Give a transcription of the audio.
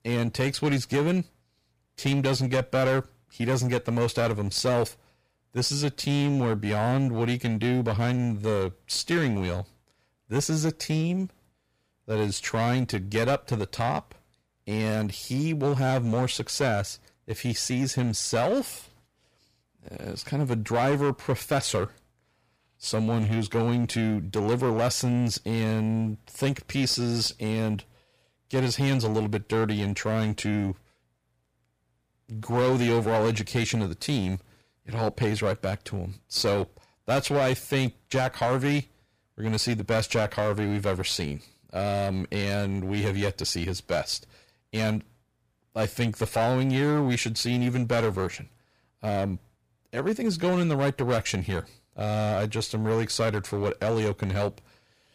and takes what he's given, team doesn't get better. He doesn't get the most out of himself. This is a team where beyond what he can do behind the steering wheel. This is a team that is trying to get up to the top and he will have more success if he sees himself as kind of a driver professor. Someone who's going to deliver lessons and think pieces and get his hands a little bit dirty and trying to grow the overall education of the team, it all pays right back to him. So that's why I think Jack Harvey, we're going to see the best Jack Harvey we've ever seen. Um, and we have yet to see his best. And I think the following year, we should see an even better version. Um, everything's going in the right direction here. Uh, I just am really excited for what Elio can help